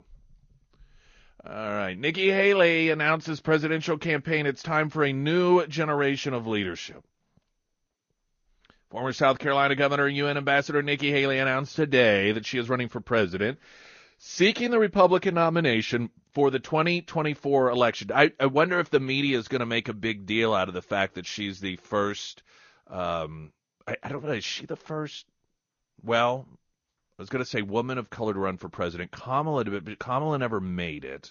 All right. Nikki Haley announces presidential campaign. It's time for a new generation of leadership. Former South Carolina Governor and U.N. Ambassador Nikki Haley announced today that she is running for president, seeking the Republican nomination for the 2024 election. I, I wonder if the media is going to make a big deal out of the fact that she's the first, um, I, I don't know, is she the first, well, I was going to say woman of color to run for president. Kamala, but Kamala never made it